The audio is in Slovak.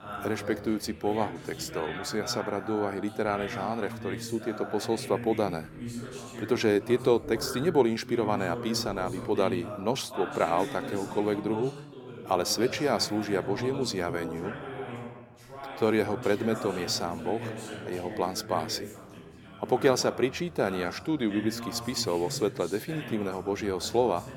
rešpektujúci povahu textov. Musia sa brať do úvahy literárne žánre, v ktorých sú tieto posolstva podané pretože tieto texty neboli inšpirované a písané, aby podali množstvo práv takéhokoľvek druhu, ale svedčia a slúžia Božiemu zjaveniu, ktorého predmetom je sám Boh a jeho plán spásy. A pokiaľ sa pri čítaní a štúdiu biblických spisov vo svetle definitívneho Božieho slova